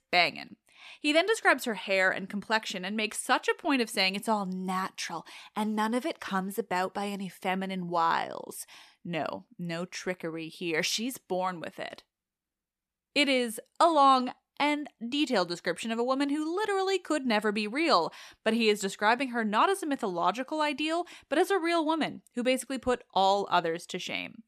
banging. He then describes her hair and complexion and makes such a point of saying it's all natural and none of it comes about by any feminine wiles no, no trickery here. She's born with it. It is a long and detailed description of a woman who literally could never be real, but he is describing her not as a mythological ideal, but as a real woman who basically put all others to shame.